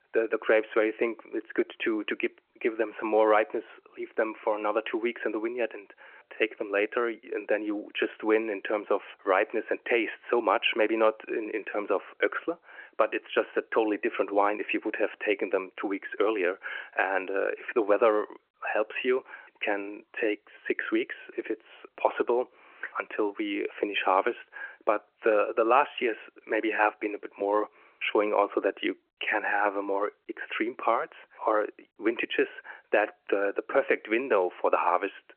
The, the grapes where you think it's good to to give give them some more ripeness leave them for another two weeks in the vineyard and take them later and then you just win in terms of ripeness and taste so much maybe not in in terms of öxler, but it's just a totally different wine if you would have taken them two weeks earlier and uh, if the weather helps you it can take six weeks if it's possible until we finish harvest but the the last years maybe have been a bit more showing also that you can have a more extreme parts or vintages that the the perfect window for the harvest